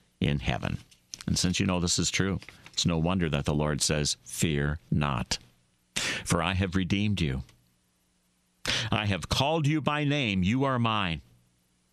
in heaven. And since you know this is true, it's no wonder that the Lord says, Fear not, for I have redeemed you. I have called you by name. You are mine.